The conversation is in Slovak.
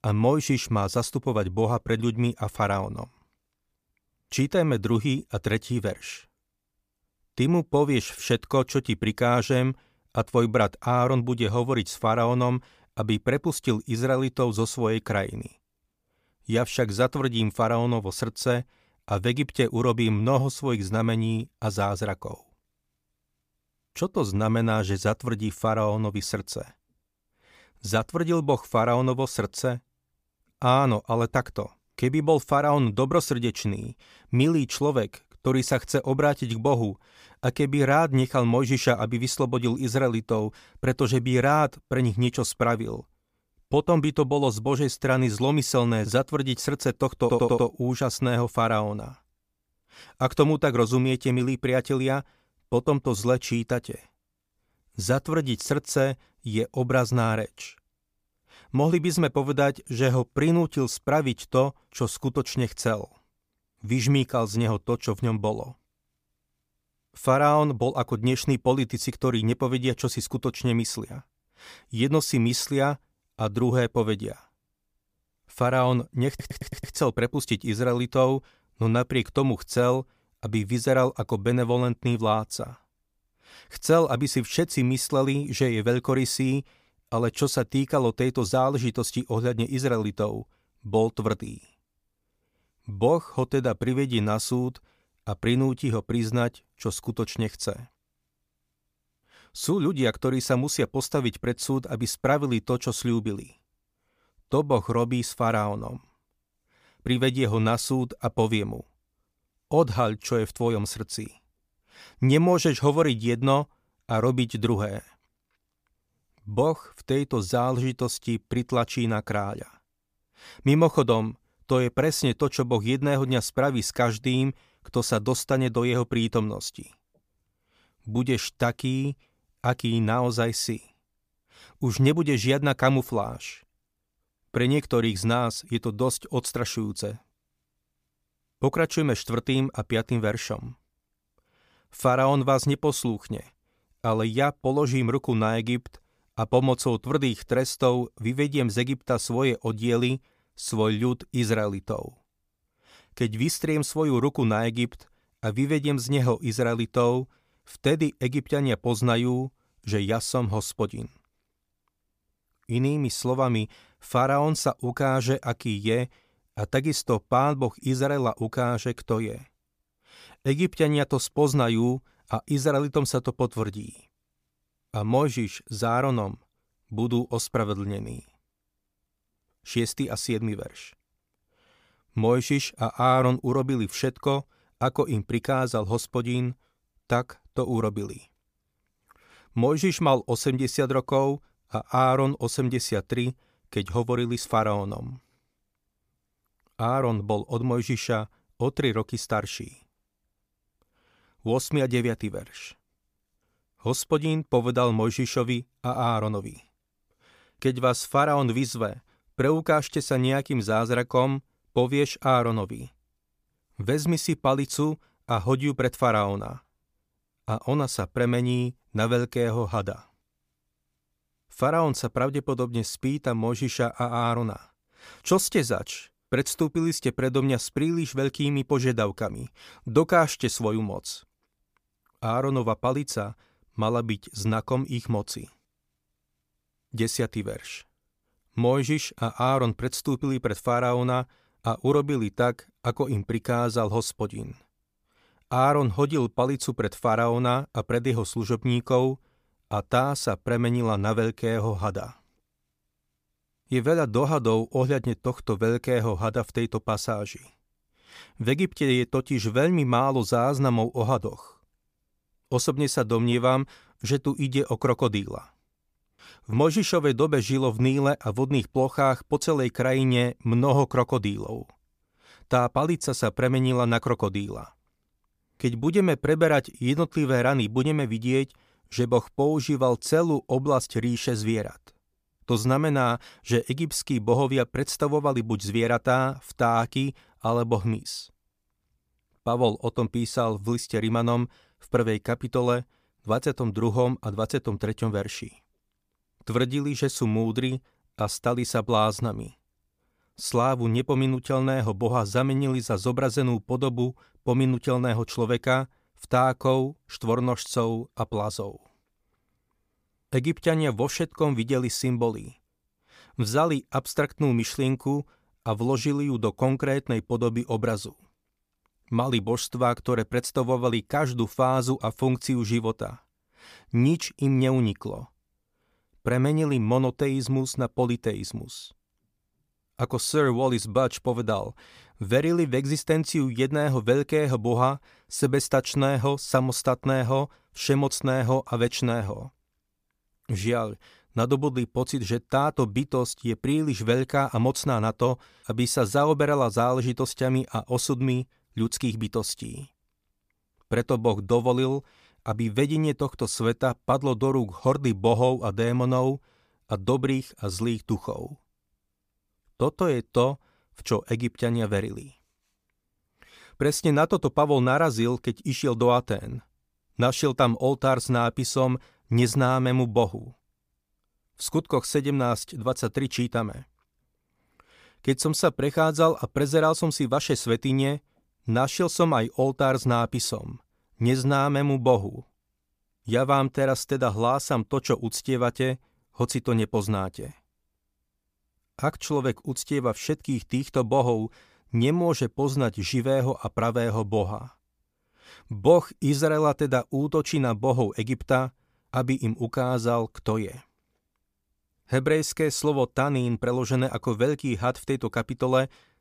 a Mojžiš má zastupovať Boha pred ľuďmi a faraónom. Čítajme druhý a tretí verš. Ty mu povieš všetko, čo ti prikážem, a tvoj brat Áron bude hovoriť s faraónom, aby prepustil Izraelitov zo svojej krajiny. Ja však zatvrdím faraónovo srdce a v Egypte urobím mnoho svojich znamení a zázrakov. Čo to znamená, že zatvrdí faraónovi srdce? Zatvrdil Boh faraónovo srdce? Áno, ale takto, keby bol faraón dobrosrdečný, milý človek, ktorý sa chce obrátiť k Bohu a keby rád nechal Mojžiša, aby vyslobodil Izraelitov, pretože by rád pre nich niečo spravil. Potom by to bolo z Božej strany zlomyselné zatvrdiť srdce tohto úžasného faraóna. A k tomu tak rozumiete, milí priatelia, potom to zle čítate. Zatvrdiť srdce je obrazná reč. Mohli by sme povedať, že ho prinútil spraviť to, čo skutočne chcel vyžmíkal z neho to, čo v ňom bolo. Faraón bol ako dnešní politici, ktorí nepovedia, čo si skutočne myslia. Jedno si myslia a druhé povedia. Faraón nechcel prepustiť Izraelitov, no napriek tomu chcel, aby vyzeral ako benevolentný vládca. Chcel, aby si všetci mysleli, že je veľkorysý, ale čo sa týkalo tejto záležitosti ohľadne Izraelitov, bol tvrdý. Boh ho teda privedie na súd a prinúti ho priznať, čo skutočne chce. Sú ľudia, ktorí sa musia postaviť pred súd, aby spravili to, čo slúbili. To Boh robí s faraónom. Privedie ho na súd a povie mu: Odhaľ, čo je v tvojom srdci. Nemôžeš hovoriť jedno a robiť druhé. Boh v tejto záležitosti pritlačí na kráľa. Mimochodom to je presne to, čo Boh jedného dňa spraví s každým, kto sa dostane do jeho prítomnosti. Budeš taký, aký naozaj si. Už nebude žiadna kamufláž. Pre niektorých z nás je to dosť odstrašujúce. Pokračujeme štvrtým a piatým veršom. Faraón vás neposlúchne, ale ja položím ruku na Egypt a pomocou tvrdých trestov vyvediem z Egypta svoje oddiely, svoj ľud Izraelitov. Keď vystriem svoju ruku na Egypt a vyvediem z neho Izraelitov, vtedy Egyptiania poznajú, že ja som Hospodin. Inými slovami, faraón sa ukáže, aký je, a takisto pán Boh Izraela ukáže, kto je. Egyptiania to spoznajú a Izraelitom sa to potvrdí. A Mojžiš záronom budú ospravedlnení. 6. a 7. verš. Mojžiš a Áron urobili všetko, ako im prikázal Hospodín, tak to urobili. Mojžiš mal 80 rokov a Áron 83, keď hovorili s faraónom. Áron bol od Mojžiša o 3 roky starší. 8. a 9. verš. Hospodín povedal Mojžišovi a Áronovi: Keď vás faraón vyzve, preukážte sa nejakým zázrakom, povieš Áronovi. Vezmi si palicu a hoď ju pred faraóna. A ona sa premení na veľkého hada. Faraón sa pravdepodobne spýta Možiša a Árona. Čo ste zač? Predstúpili ste predo mňa s príliš veľkými požiadavkami. Dokážte svoju moc. Áronova palica mala byť znakom ich moci. 10. verš. Mojžiš a Áron predstúpili pred faraóna a urobili tak, ako im prikázal Hospodin. Áron hodil palicu pred faraóna a pred jeho služobníkov a tá sa premenila na Veľkého hada. Je veľa dohadov ohľadne tohto Veľkého hada v tejto pasáži. V Egypte je totiž veľmi málo záznamov o hadoch. Osobne sa domnievam, že tu ide o krokodíla. V Možišovej dobe žilo v Níle a vodných plochách po celej krajine mnoho krokodílov. Tá palica sa premenila na krokodíla. Keď budeme preberať jednotlivé rany, budeme vidieť, že Boh používal celú oblasť ríše zvierat. To znamená, že egyptskí bohovia predstavovali buď zvieratá, vtáky alebo hmyz. Pavol o tom písal v liste Rimanom v 1. kapitole, 22. a 23. verši. Tvrdili, že sú múdri a stali sa bláznami. Slávu nepominutelného boha zamenili za zobrazenú podobu pominutelného človeka vtákov, štvornožcov a plázov. Egyptiania vo všetkom videli symboly. Vzali abstraktnú myšlienku a vložili ju do konkrétnej podoby obrazu. Mali božstva, ktoré predstavovali každú fázu a funkciu života. Nič im neuniklo premenili monoteizmus na politeizmus. Ako Sir Wallace Budge povedal, verili v existenciu jedného veľkého boha, sebestačného, samostatného, všemocného a večného. Žiaľ, nadobudli pocit, že táto bytosť je príliš veľká a mocná na to, aby sa zaoberala záležitosťami a osudmi ľudských bytostí. Preto Boh dovolil, aby vedenie tohto sveta padlo do rúk hordy bohov a démonov a dobrých a zlých duchov. Toto je to, v čo egyptiania verili. Presne na toto Pavol narazil, keď išiel do Atén. Našiel tam oltár s nápisom Neznámemu Bohu. V skutkoch 17.23 čítame. Keď som sa prechádzal a prezeral som si vaše svetine, našiel som aj oltár s nápisom neznámemu Bohu. Ja vám teraz teda hlásam to, čo uctievate, hoci to nepoznáte. Ak človek uctieva všetkých týchto bohov, nemôže poznať živého a pravého boha. Boh Izraela teda útočí na bohov Egypta, aby im ukázal, kto je. Hebrejské slovo tanín, preložené ako veľký had v tejto kapitole,